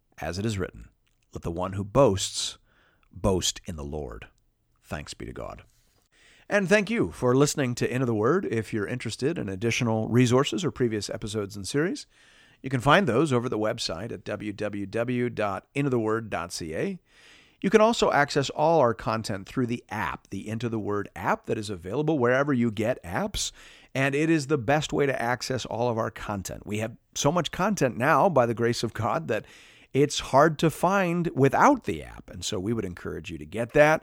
as it is written let the one who boasts boast in the lord thanks be to god and thank you for listening to into the word if you're interested in additional resources or previous episodes and series you can find those over the website at www.intotheword.ca you can also access all our content through the app, the Into the Word app that is available wherever you get apps. And it is the best way to access all of our content. We have so much content now, by the grace of God, that it's hard to find without the app. And so we would encourage you to get that.